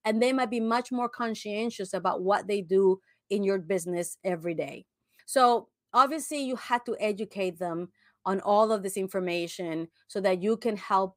and they might be much more conscientious about what they do in your business every day so obviously you have to educate them on all of this information so that you can help